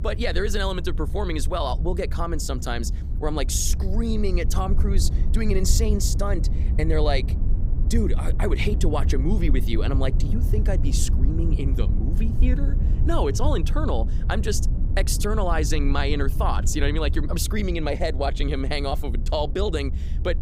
But yeah, there is an element of performing as well. We'll get comments sometimes where I'm like screaming at Tom Cruise doing an insane stunt. And they're like, dude, I would hate to watch a movie with you. And I'm like, do you think I'd be screaming in the movie theater? No, it's all internal. I'm just. Externalizing my inner thoughts. You know what I mean? Like you're, I'm screaming in my head watching him hang off of a tall building. But